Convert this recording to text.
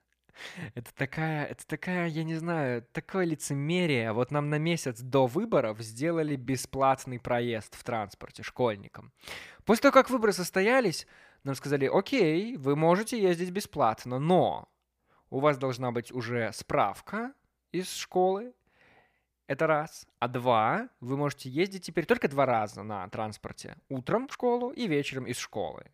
Это такая, это такая, я не знаю, такое лицемерие. Вот нам на месяц до выборов сделали бесплатный проезд в транспорте школьникам. После того, как выборы состоялись, нам сказали, окей, вы можете ездить бесплатно, но у вас должна быть уже справка из школы, это раз. А два, вы можете ездить теперь только два раза на транспорте. Утром в школу и вечером из школы.